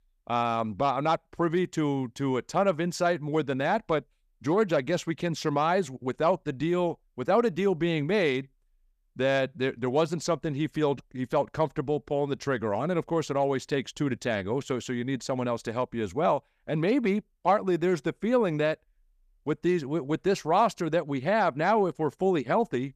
Um, but i'm not privy to, to a ton of insight more than that but george i guess we can surmise without the deal without a deal being made that there, there wasn't something he felt he felt comfortable pulling the trigger on and of course it always takes two to tango so, so you need someone else to help you as well and maybe partly there's the feeling that with these with, with this roster that we have now if we're fully healthy